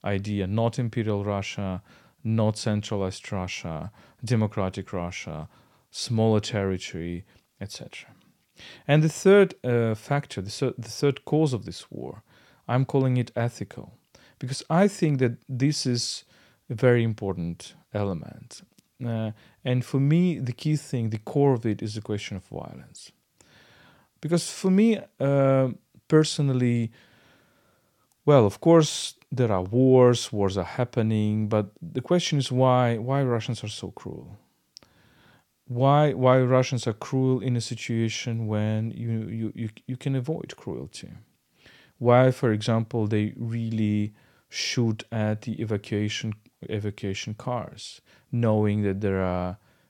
idea, not imperial Russia. Not centralized Russia, democratic Russia, smaller territory, etc. And the third uh, factor, the third cause of this war, I'm calling it ethical. Because I think that this is a very important element. Uh, and for me, the key thing, the core of it, is the question of violence. Because for me uh, personally, well, of course there are wars wars are happening but the question is why why russians are so cruel why why russians are cruel in a situation when you, you you you can avoid cruelty why for example they really shoot at the evacuation evacuation cars knowing that there are